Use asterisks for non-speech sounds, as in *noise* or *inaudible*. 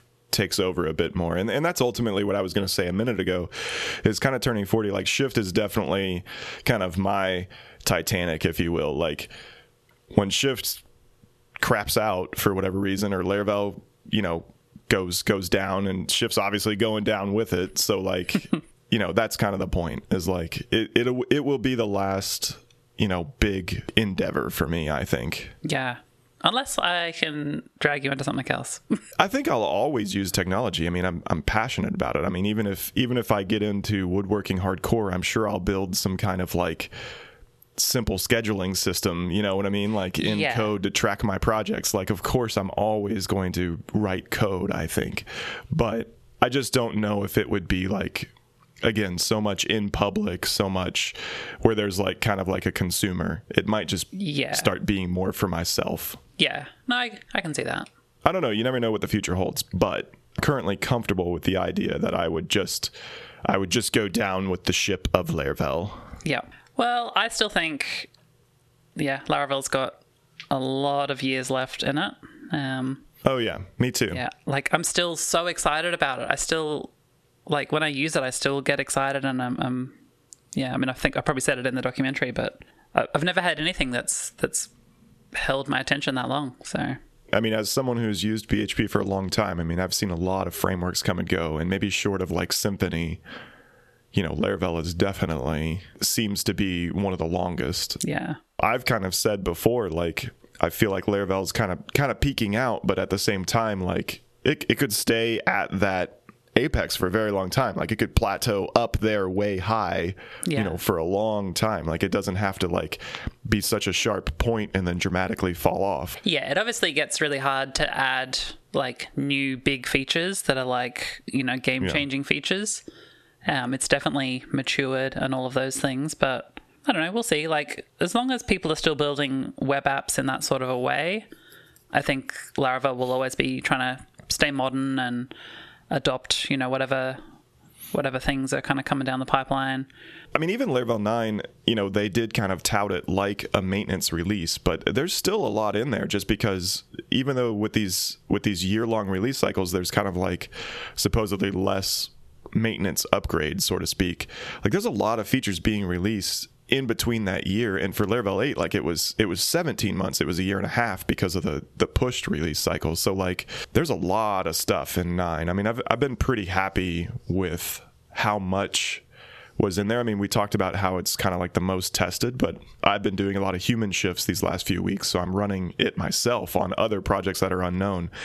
takes over a bit more, and and that's ultimately what I was going to say a minute ago, is kind of turning forty. Like shift is definitely kind of my Titanic, if you will. Like when shift craps out for whatever reason, or Laravel, you know, goes goes down, and shift's obviously going down with it. So like. *laughs* you know, that's kind of the point is like, it, it'll, it will be the last, you know, big endeavor for me, I think. Yeah. Unless I can drag you into something else. *laughs* I think I'll always *laughs* use technology. I mean, I'm, I'm passionate about it. I mean, even if, even if I get into woodworking hardcore, I'm sure I'll build some kind of like simple scheduling system, you know what I mean? Like in yeah. code to track my projects. Like, of course I'm always going to write code, I think. But I just don't know if it would be like Again, so much in public, so much where there's like kind of like a consumer. It might just yeah start being more for myself. Yeah, no, I, I can see that. I don't know. You never know what the future holds, but currently comfortable with the idea that I would just I would just go down with the ship of Laravel. Yeah. Well, I still think yeah Laravel's got a lot of years left in it. Um Oh yeah, me too. Yeah, like I'm still so excited about it. I still. Like when I use it, I still get excited, and I'm, I'm, yeah. I mean, I think I probably said it in the documentary, but I've never had anything that's that's held my attention that long. So, I mean, as someone who's used PHP for a long time, I mean, I've seen a lot of frameworks come and go, and maybe short of like Symphony, you know, Laravel is definitely seems to be one of the longest. Yeah, I've kind of said before, like I feel like Laravel's kind of kind of peeking out, but at the same time, like it it could stay at that. Apex for a very long time like it could plateau up there way high yeah. you know for a long time like it doesn't have to like be such a sharp point and then dramatically fall off Yeah it obviously gets really hard to add like new big features that are like you know game changing yeah. features um it's definitely matured and all of those things but I don't know we'll see like as long as people are still building web apps in that sort of a way I think Laravel will always be trying to stay modern and adopt you know whatever whatever things are kind of coming down the pipeline I mean even Laravel 9 you know they did kind of tout it like a maintenance release but there's still a lot in there just because even though with these with these year-long release cycles there's kind of like supposedly less maintenance upgrades so to speak like there's a lot of features being released in between that year and for Laravel 8 like it was it was 17 months it was a year and a half because of the the pushed release cycles. so like there's a lot of stuff in 9 I mean I've, I've been pretty happy with how much was in there I mean we talked about how it's kind of like the most tested but I've been doing a lot of human shifts these last few weeks so I'm running it myself on other projects that are unknown